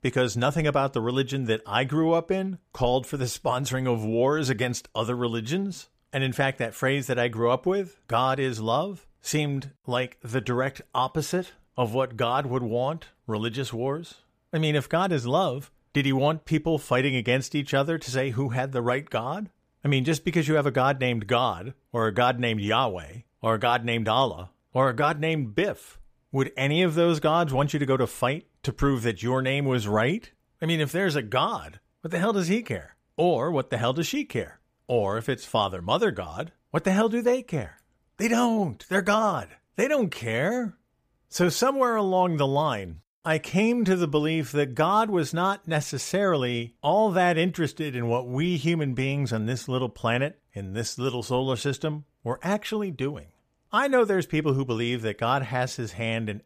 because nothing about the religion that I grew up in called for the sponsoring of wars against other religions. And in fact, that phrase that I grew up with, God is love, seemed like the direct opposite of what God would want religious wars. I mean, if God is love, did he want people fighting against each other to say who had the right God? I mean, just because you have a God named God or a God named Yahweh, or a god named Allah, or a god named Biff. Would any of those gods want you to go to fight to prove that your name was right? I mean, if there's a god, what the hell does he care? Or what the hell does she care? Or if it's father mother god, what the hell do they care? They don't. They're God. They don't care. So somewhere along the line, I came to the belief that God was not necessarily all that interested in what we human beings on this little planet, in this little solar system, were actually doing. I know there's people who believe that God has his hand in